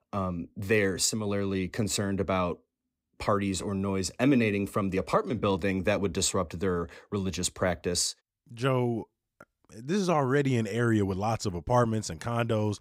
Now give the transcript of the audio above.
um, they're similarly concerned about parties or noise emanating from the apartment building that would disrupt their religious practice joe this is already an area with lots of apartments and condos